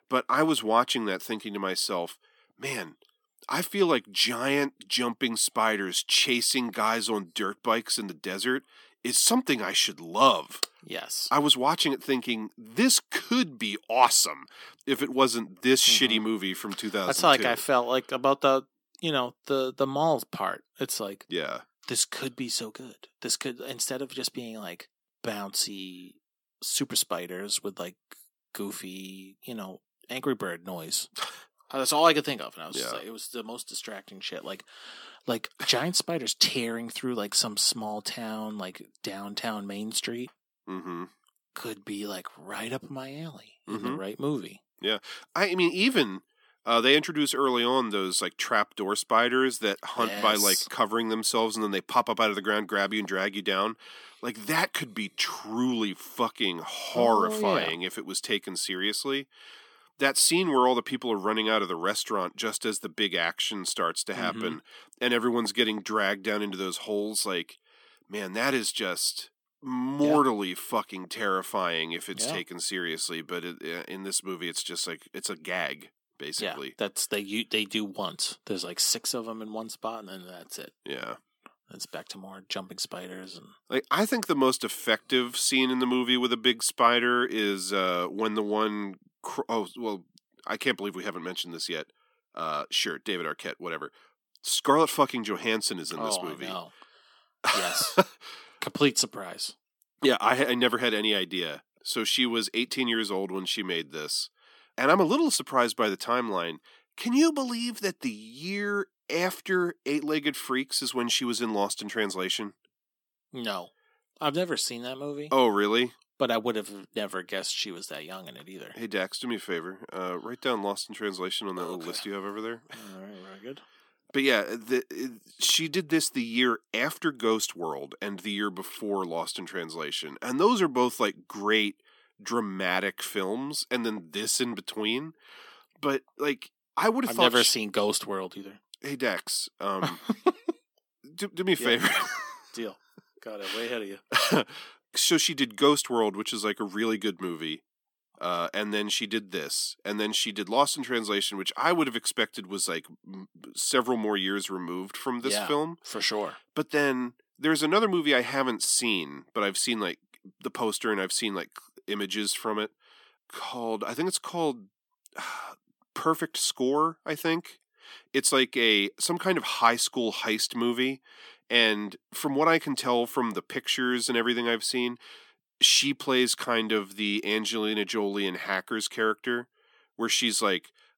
But I was watching that, thinking to myself, "Man, I feel like giant jumping spiders chasing guys on dirt bikes in the desert is something I should love." Yes, I was watching it, thinking this could be awesome, if it wasn't this mm-hmm. shitty movie from two thousand. That's like I felt like about the you know the the malls part. It's like, yeah, this could be so good. This could instead of just being like bouncy super spiders with like goofy, you know. Angry Bird noise—that's all I could think of. And I was yeah. just like, it was the most distracting shit. Like, like giant spiders tearing through like some small town, like downtown Main Street, mm-hmm. could be like right up my alley. Mm-hmm. In the right movie. Yeah, I mean, even uh, they introduce early on those like trap door spiders that hunt yes. by like covering themselves and then they pop up out of the ground, grab you, and drag you down. Like that could be truly fucking horrifying oh, yeah. if it was taken seriously. That scene where all the people are running out of the restaurant just as the big action starts to happen, mm-hmm. and everyone's getting dragged down into those holes—like, man, that is just mortally yeah. fucking terrifying if it's yeah. taken seriously. But it, in this movie, it's just like it's a gag, basically. Yeah, that's they they do once. There's like six of them in one spot, and then that's it. Yeah. It's back to more jumping spiders and like, I think the most effective scene in the movie with a big spider is uh, when the one cr- oh well I can't believe we haven't mentioned this yet uh, sure David Arquette whatever Scarlet fucking Johansson is in this oh, movie no. yes complete surprise yeah I, I never had any idea so she was 18 years old when she made this and I'm a little surprised by the timeline can you believe that the year after Eight Legged Freaks is when she was in Lost in Translation? No. I've never seen that movie. Oh, really? But I would have never guessed she was that young in it either. Hey, Dax, do me a favor. uh Write down Lost in Translation on that okay. little list you have over there. All right, very good. But yeah, the, it, she did this the year after Ghost World and the year before Lost in Translation. And those are both like great dramatic films and then this in between. But like, I would have have never she, seen Ghost World either. Hey, Dex, um, do, do me a yeah, favor. deal. Got it. Way ahead of you. so she did Ghost World, which is like a really good movie. Uh, And then she did this. And then she did Lost in Translation, which I would have expected was like m- several more years removed from this yeah, film. For sure. But then there's another movie I haven't seen, but I've seen like the poster and I've seen like images from it called, I think it's called Perfect Score, I think. It's like a some kind of high school heist movie and from what I can tell from the pictures and everything I've seen she plays kind of the Angelina Jolie and Hackers character where she's like